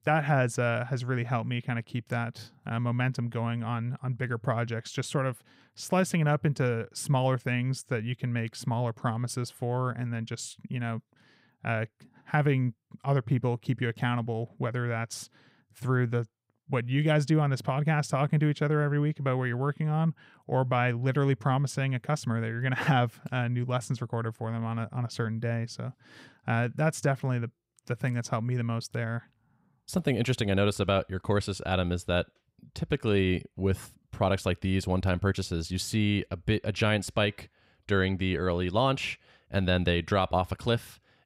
that has uh, has really helped me kind of keep that uh, momentum going on on bigger projects just sort of slicing it up into smaller things that you can make smaller promises for and then just you know uh, having other people keep you accountable whether that's through the what you guys do on this podcast talking to each other every week about what you're working on or by literally promising a customer that you're going to have uh, new lessons recorded for them on a, on a certain day so uh, that's definitely the the thing that's helped me the most there Something interesting I noticed about your courses Adam is that typically with products like these one-time purchases you see a bit a giant spike during the early launch and then they drop off a cliff